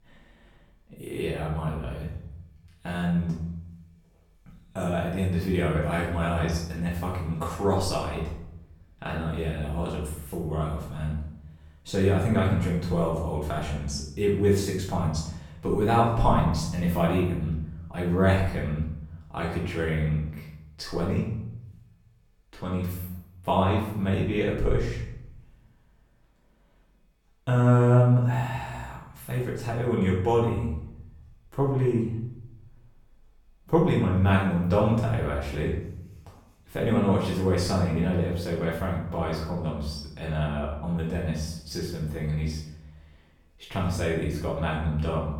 yeah, I might though. And. Uh, at the end of the video i have my eyes and they're fucking cross-eyed and uh, yeah no, i was a full right off man so yeah i think i can drink 12 old fashions it with six pints but without the pints and if i'd eaten i reckon i could drink 20 25 maybe at a push um favorite tattoo on your body probably Probably my Magnum Dong tattoo. Actually, if anyone watches Always Sunny, you know the episode where Frank buys condoms in a, on the Dennis system thing, and he's he's trying to say that he's got a Magnum Dong.